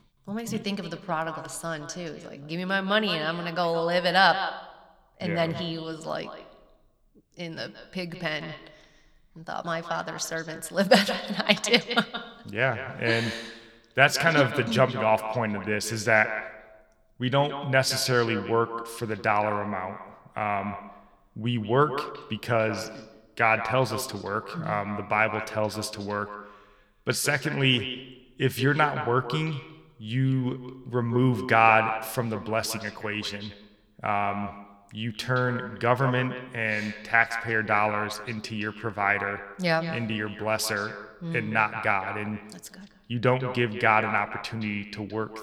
what makes it, you think of the prodigal son too? He's like, give me my money and I'm gonna go live it up, and yeah. then he was like, in the pig pen thought my father's servants live better than i do yeah and that's kind of the jumping off point of this is that we don't necessarily work for the dollar amount um we work because god tells us to work mm-hmm. um the bible tells us to work but secondly if you're not working you remove god from the blessing equation um you turn government and taxpayer dollars into your provider yeah. into your blesser mm. and not god and that's good you don't give god an opportunity to work